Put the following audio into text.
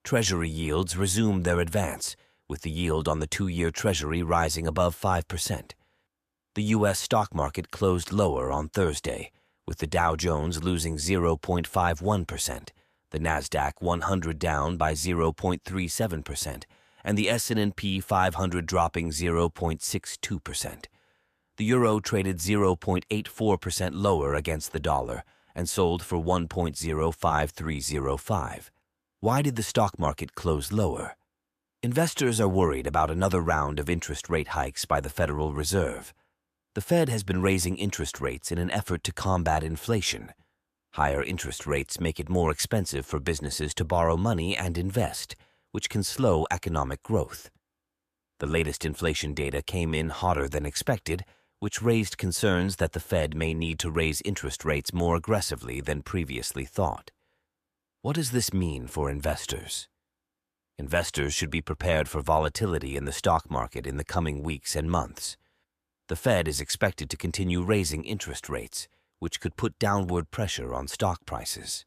Treasury yields resumed their advance, with the yield on the 2-year treasury rising above 5%. The US stock market closed lower on Thursday, with the Dow Jones losing 0.51%, the Nasdaq 100 down by 0.37% and the S&P 500 dropping 0.62%. The euro traded 0.84% lower against the dollar and sold for 1.05305. Why did the stock market close lower? Investors are worried about another round of interest rate hikes by the Federal Reserve. The Fed has been raising interest rates in an effort to combat inflation. Higher interest rates make it more expensive for businesses to borrow money and invest. Which can slow economic growth. The latest inflation data came in hotter than expected, which raised concerns that the Fed may need to raise interest rates more aggressively than previously thought. What does this mean for investors? Investors should be prepared for volatility in the stock market in the coming weeks and months. The Fed is expected to continue raising interest rates, which could put downward pressure on stock prices